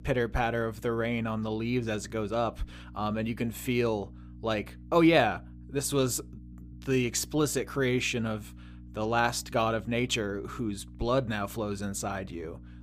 pitter patter of the rain on the leaves as it goes up um, and you can feel like oh yeah this was the explicit creation of the last god of nature whose blood now flows inside you